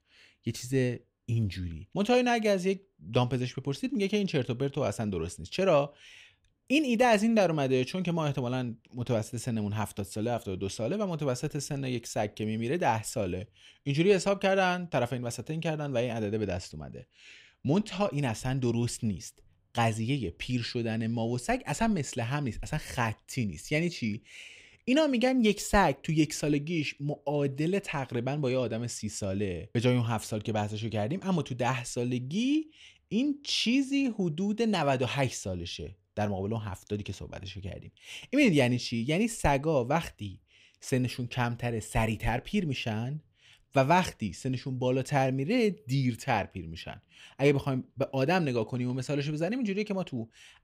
یه چیز اینجوری منتهای نه از یک دامپزش بپرسید میگه که این چرت و پرت اصلا درست نیست چرا این ایده از این در اومده چون که ما احتمالا متوسط سنمون 70 هفتاد ساله 72 ساله و متوسط سن یک سگ که میمیره 10 ساله اینجوری حساب کردن طرف این وسط این کردن و این عدده به دست اومده منتها این اصلا درست نیست قضیه پیر شدن ما و سگ اصلا مثل هم نیست اصلا خطی نیست یعنی چی اینا میگن یک سگ تو یک سالگیش معادله تقریبا با یه آدم سی ساله به جای اون هفت سال که بحثشو کردیم اما تو ده سالگی این چیزی حدود 98 سالشه در مقابل اون هفتادی که صحبتشو کردیم این یعنی چی؟ یعنی سگا وقتی سنشون کمتره سریتر پیر میشن و وقتی سنشون بالاتر میره دیرتر پیر میشن اگه بخوایم به آدم نگاه کنیم و مثالشو بزنیم اینجوریه که ما تو